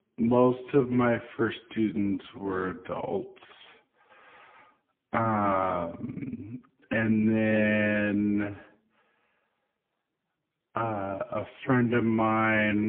most of my first students were adults. Um, and then uh, a friend of